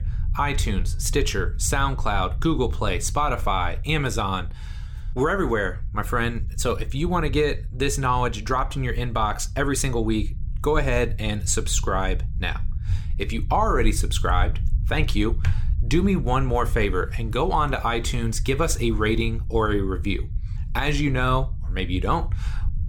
iTunes, Stitcher, SoundCloud, Google Play, Spotify, Amazon. We're everywhere, my friend. So if you want to get this knowledge dropped in your inbox every single week, go ahead and subscribe now. If you already subscribed, thank you. Do me one more favor and go on to iTunes, give us a rating or a review. As you know, or maybe you don't,